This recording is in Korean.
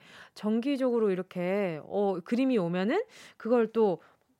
정기적으로 이렇게, 어, 그림이 오면은, 그걸 또,